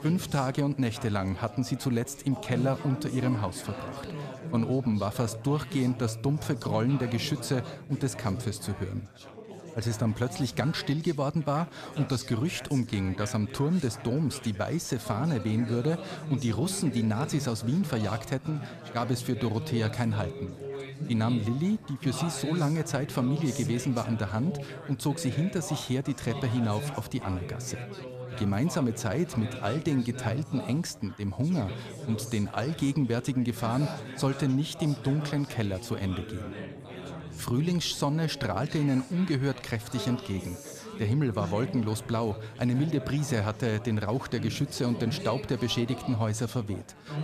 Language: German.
Fünf Tage und Nächte lang hatten sie zuletzt im Keller unter ihrem Haus verbracht. Von oben war fast durchgehend das dumpfe Grollen der Geschütze und des Kampfes zu hören. Als es dann plötzlich ganz still geworden war und das Gerücht umging, dass am Turm des Doms die weiße Fahne wehen würde und die Russen die Nazis aus Wien verjagt hätten, gab es für Dorothea kein Halten mehr. Sie nahm Lilly, die für sie so lange Zeit Familie gewesen war, an der Hand und zog sie hinter sich her die Treppe hinauf auf die Annergasse. Die gemeinsame Zeit mit all den geteilten Ängsten, dem Hunger und den allgegenwärtigen Gefahren sollte nicht im dunklen Keller zu Ende gehen. Die Frühlingssonne strahlte ihnen ungehört kräftig entgegen. Der Himmel war wolkenlos blau, eine milde Brise hatte den Rauch der Geschütze und den Staub der beschädigten Häuser verweht,